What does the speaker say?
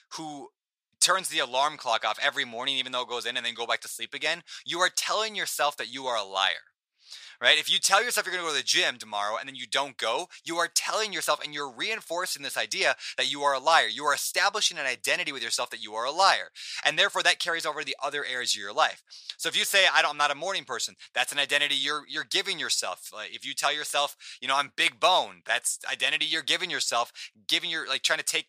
who turns the alarm clock off every morning even though it goes in and then go back to sleep again you are telling yourself that you are a liar right if you tell yourself you're going to go to the gym tomorrow and then you don't go you are telling yourself and you're reinforcing this idea that you are a liar you are establishing an identity with yourself that you are a liar and therefore that carries over to the other areas of your life so if you say I don't, I'm not a morning person. That's an identity you're you're giving yourself. Like if you tell yourself, you know, I'm big bone. That's identity you're giving yourself. Giving your like trying to